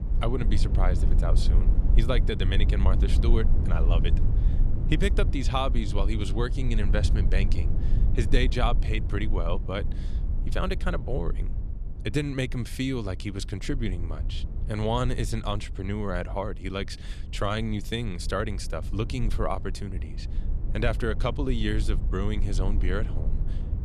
i wouldn't be surprised if it's out soon he's like the dominican martha stewart and i love it he picked up these hobbies while he was working in investment banking. His day job paid pretty well, but he found it kind of boring. It didn't make him feel like he was contributing much. And Juan is an entrepreneur at heart. He likes trying new things, starting stuff, looking for opportunities. And after a couple of years of brewing his own beer at home,